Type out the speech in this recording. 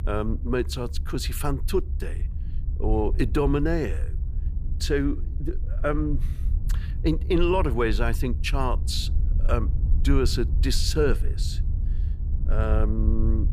um, Mozart's Così fan tutte or Idomeneo. So, um, in in a lot of ways, I think charts um, do us a disservice. Um,